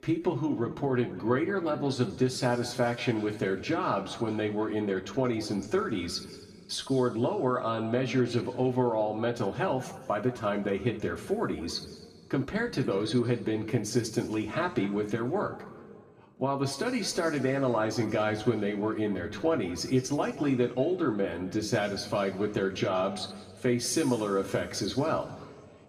people who reported greater levels of dissatisfaction with their jobs when they were in their 20s and 30s scored lower on measures of overall mental health by the time they hit their 40s compared to those who had been consistently happy with their work. While the study started analyzing guys when they were in their 20s, it's likely that older men dissatisfied with their jobs face similar effects as well.